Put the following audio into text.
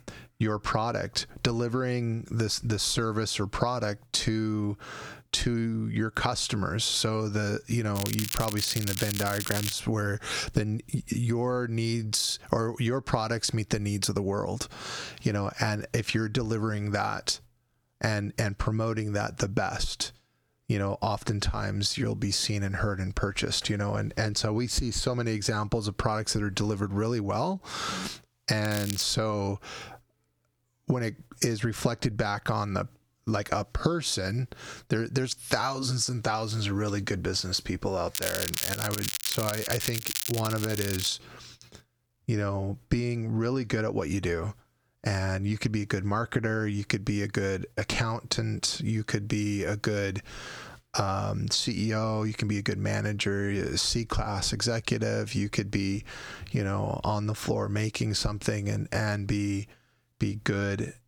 your product delivering this, the service or product to, to your customers. So the, you know, you've probably seen the Venn diagrams where then your needs or your products meet the needs of the world, you know, and if you're delivering that and, and promoting that the best you know oftentimes you'll be seen and heard and purchased you know and and so we see so many examples of products that are delivered really well and so when it is reflected back on the like a person there there's thousands and thousands of really good business people out there and and I would so I, I think one of it is you know being really good at what you do and you could be a good marketer you could be a good accountant you could be a good um, CEO you can be a good manager C class executive you could be you know on the floor making something and and be be good